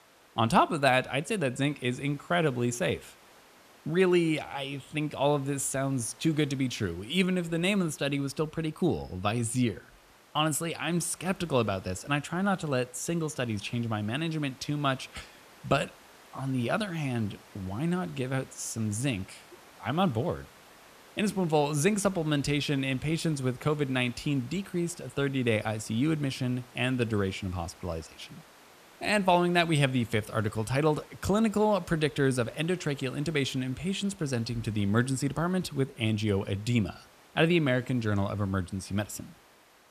On top of that, I'd say that zinc is incredibly safe. Really, I think all of this sounds too good to be true, even if the name of the study was still pretty cool, Vizier. Honestly, I'm skeptical about this, and I try not to let single studies change my management too much. But on the other hand, why not give out some zinc? I'm on board. In a spoonful, zinc supplementation in patients with COVID 19 decreased 30 day ICU admission and the duration of hospitalization. And following that, we have the fifth article titled Clinical Predictors of Endotracheal Intubation in Patients Presenting to the Emergency Department with Angioedema, out of the American Journal of Emergency Medicine.